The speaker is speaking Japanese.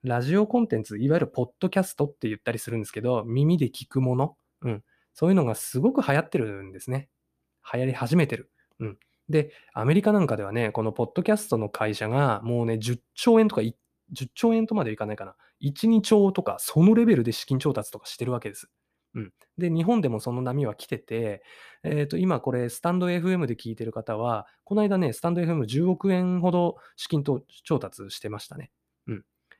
ラジオコンテンツ、いわゆるポッドキャストって言ったりするんですけど、耳で聞くもの。うん。そういうのがすごく流行ってるんですね。流行り始めてる。うん。で、アメリカなんかではね、このポッドキャストの会社がもうね、10兆円とか、10兆円とまでいかないかな。1、2兆とか、そのレベルで資金調達とかしてるわけです。うん。で、日本でもその波は来てて、えっ、ー、と、今これ、スタンド FM で聞いてる方は、この間ね、スタンド FM10 億円ほど資金と調達してましたね。うん。